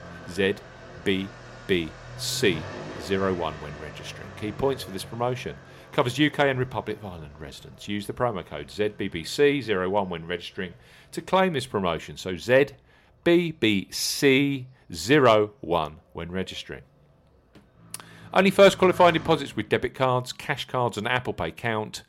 zbbc01 when registering key points for this promotion covers uk and republic of ireland residents use the promo code zbbc01 when registering to claim this promotion so zbbc01 BBC01 when registering. Only first qualifying deposits with debit cards, cash cards, and Apple Pay count.